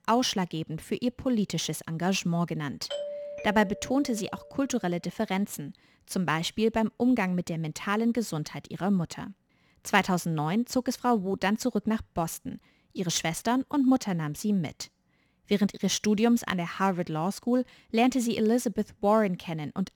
ausschlaggebend für ihr politisches Engagement genannt. Dabei betonte sie auch kulturelle Differenzen, zum Beispiel beim Umgang mit der mentalen Gesundheit ihrer Mutter. 2009 zog es Frau Wu dann zurück nach Boston. Ihre Schwestern und Mutter nahmen sie mit. Während ihres Studiums an der Harvard Law School lernte sie Elizabeth Warren kennen und